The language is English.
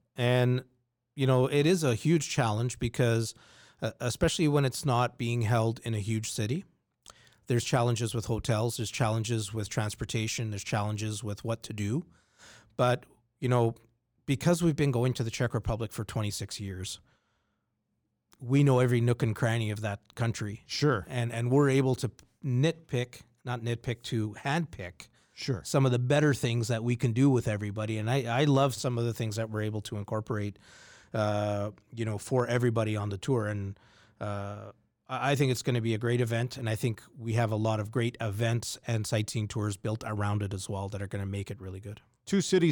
and you know it is a huge challenge because especially when it's not being held in a huge city there's challenges with hotels there's challenges with transportation there's challenges with what to do but you know because we've been going to the Czech Republic for 26 years we know every nook and cranny of that country sure and and we're able to nitpick not nitpick to handpick sure some of the better things that we can do with everybody and i i love some of the things that we're able to incorporate uh, you know for everybody on the tour and uh I think it's going to be a great event, and I think we have a lot of great events and sightseeing tours built around it as well that are going to make it really good. Two